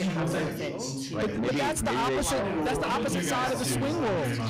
like but maybe but that's maybe, the maybe opposite. Should, that's the opposite side of the swing world.